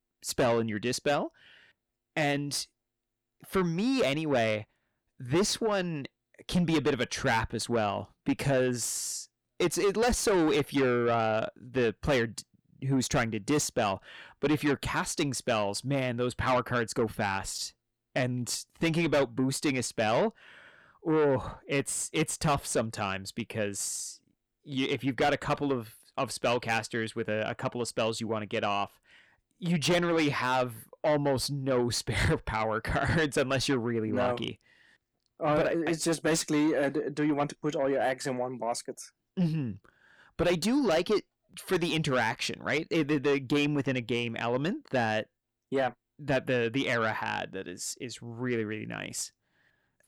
spell and your dispel. And for me, anyway, this one. Can be a bit of a trap as well because it's it less so if you're uh, the player d- who's trying to dispel, but if you're casting spells, man, those power cards go fast. And thinking about boosting a spell, oh, it's it's tough sometimes because you, if you've got a couple of of spell casters with a, a couple of spells you want to get off, you generally have almost no spare power cards unless you're really no. lucky. Uh, but I, it's just basically uh, do you want to put all your eggs in one basket mm-hmm. but i do like it for the interaction right the, the game within a game element that yeah that the, the era had that is is really really nice